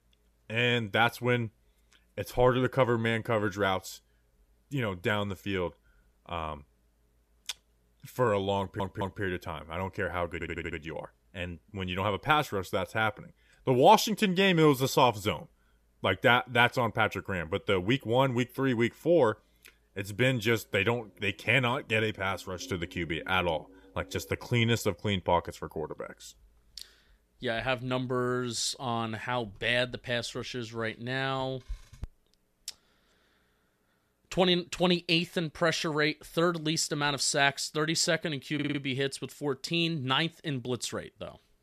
and that's when it's harder to cover man coverage routes, you know, down the field, um, for a long period of time. I don't care how good you are, and when you don't have a pass rush, that's happening. The Washington game, it was a soft zone. Like that that's on Patrick Graham. But the week one, week three, week four, it's been just they don't they cannot get a pass rush to the QB at all. Like just the cleanest of clean pockets for quarterbacks. Yeah, I have numbers on how bad the pass rush is right now. 20, 28th in pressure rate, third least amount of sacks, thirty second in QB hits with fourteen, ninth in blitz rate, though.